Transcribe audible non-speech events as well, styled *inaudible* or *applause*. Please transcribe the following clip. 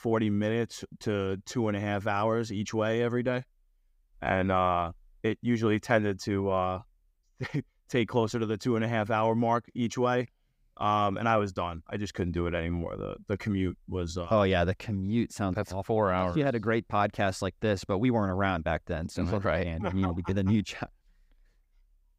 forty minutes to two and a half hours each way every day, and uh, it usually tended to uh, *laughs* take closer to the two and a half hour mark each way. Um, and I was done. I just couldn't do it anymore. the The commute was. Uh, oh yeah, the commute sounds that's all four hours. You had a great podcast like this, but we weren't around back then. So right and you know, we get a new job.